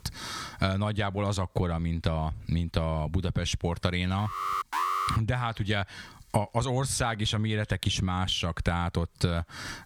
uh, nagyjából az akkora, mint a, mint a Budapest Sport Arena. de hát ugye a, az ország és a méretek is másak, tehát ott uh,